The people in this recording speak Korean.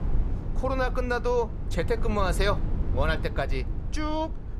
코로나 끝나도 재택근무하세요. 원할 때까지 쭉.